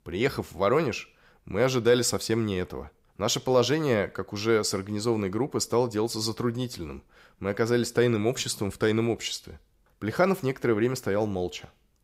Приехав в Воронеж, мы ожидали совсем не этого. Наше положение, как уже с организованной группы, стало делаться затруднительным. Мы оказались тайным обществом в тайном обществе. Плеханов некоторое время стоял молча.